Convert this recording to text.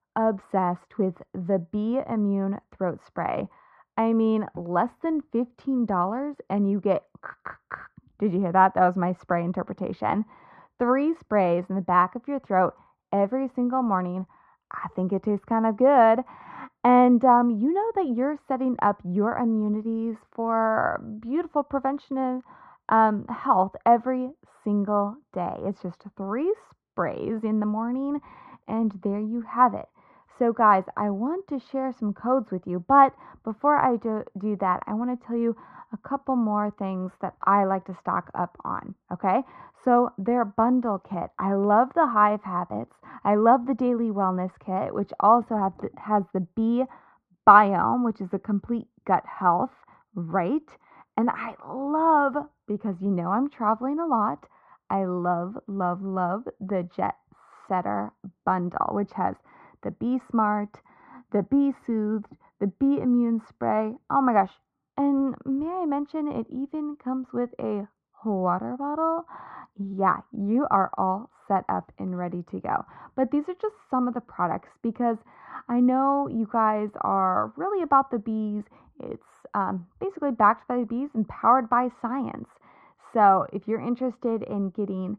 obsessed with the Bee Immune Throat Spray. I mean, less than $15 and you get. Did you hear that? That was my spray interpretation. Three sprays in the back of your throat every single morning i think it tastes kind of good and um, you know that you're setting up your immunities for beautiful prevention of um, health every single day it's just three sprays in the morning and there you have it so, guys, I want to share some codes with you, but before I do, do that, I want to tell you a couple more things that I like to stock up on. Okay. So, their bundle kit, I love the Hive Habits. I love the Daily Wellness Kit, which also have the, has the Bee Biome, which is a complete gut health, right? And I love, because you know I'm traveling a lot, I love, love, love the Jet Setter Bundle, which has the bee smart, the bee soothed, the bee immune spray. Oh my gosh! And may I mention, it even comes with a water bottle. Yeah, you are all set up and ready to go. But these are just some of the products because I know you guys are really about the bees. It's um, basically backed by the bees and powered by science. So if you're interested in getting